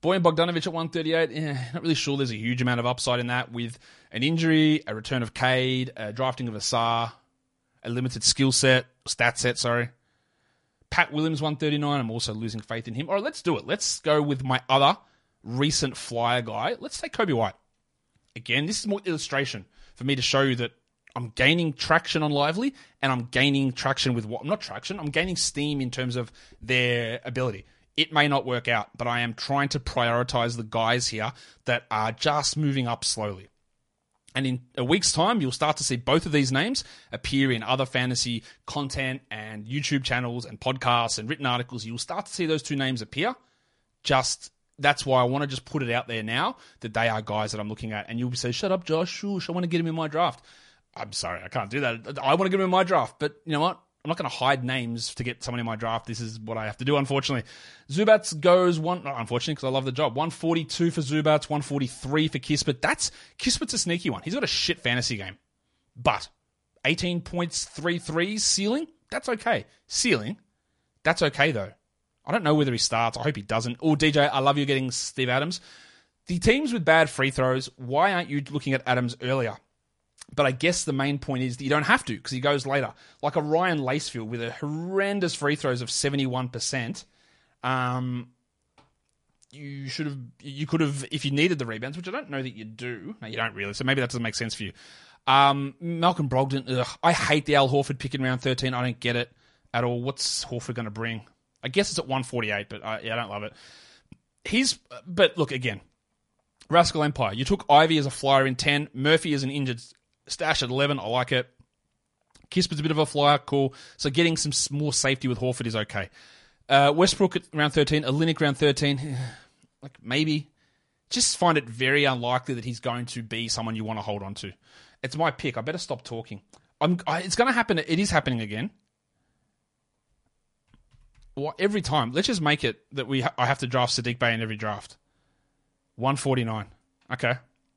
Boyan Bogdanovich at 138. Eh, not really sure there's a huge amount of upside in that with an injury, a return of Cade, a drafting of Assar, a limited skill set, stat set, sorry. Pat Williams, 139. I'm also losing faith in him. All right, let's do it. Let's go with my other recent flyer guy. Let's take Kobe White. Again, this is more illustration for me to show you that I'm gaining traction on Lively and I'm gaining traction with what, not traction, I'm gaining steam in terms of their ability. It may not work out, but I am trying to prioritize the guys here that are just moving up slowly. And in a week's time, you'll start to see both of these names appear in other fantasy content and YouTube channels, and podcasts, and written articles. You'll start to see those two names appear. Just that's why I want to just put it out there now that they are guys that I'm looking at. And you'll say, "Shut up, Josh! Whoosh, I want to get him in my draft." I'm sorry, I can't do that. I want to get him in my draft, but you know what? I'm not going to hide names to get someone in my draft. This is what I have to do, unfortunately. Zubats goes one. Not unfortunately, because I love the job. One forty-two for Zubats. One forty-three for Kispert. That's Kispert's a sneaky one. He's got a shit fantasy game, but eighteen ceiling. That's okay. Ceiling. That's okay though. I don't know whether he starts. I hope he doesn't. Oh, DJ, I love you getting Steve Adams. The teams with bad free throws. Why aren't you looking at Adams earlier? But I guess the main point is that you don't have to, because he goes later, like a Ryan Lacefield with a horrendous free throws of seventy one percent. You should have, you could have, if you needed the rebounds, which I don't know that you do. No, you don't really, so maybe that doesn't make sense for you. Um, Malcolm Brogdon, ugh, I hate the Al Horford picking in round thirteen. I don't get it at all. What's Horford going to bring? I guess it's at one forty eight, but I, yeah, I don't love it. He's but look again, Rascal Empire. You took Ivy as a flyer in ten. Murphy is an injured. Stash at eleven, I like it. Kispert's a bit of a flyer, cool. so getting some more safety with Horford is okay. Uh Westbrook at round thirteen, Alinic round thirteen, like maybe just find it very unlikely that he's going to be someone you want to hold on to. It's my pick. I better stop talking. I'm I, It's going to happen. It is happening again. Well, every time. Let's just make it that we ha- I have to draft Sadiq Bay in every draft. One forty nine. Okay.